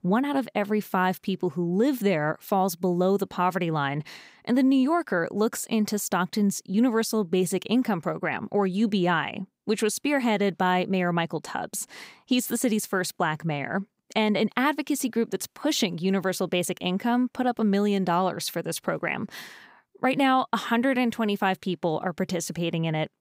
One out of every five people who live there falls below the poverty line. And the New Yorker looks into Stockton's Universal Basic Income Program, or UBI, which was spearheaded by Mayor Michael Tubbs. He's the city's first black mayor. And an advocacy group that's pushing universal basic income put up a million dollars for this program. Right now, 125 people are participating in it.